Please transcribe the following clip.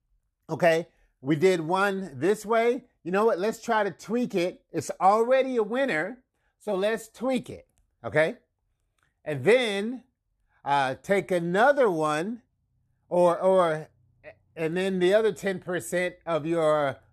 Okay, we did one this way. You know what? Let's try to tweak it. It's already a winner, so let's tweak it. Okay, and then uh, take another one, or, or, and then the other 10% of your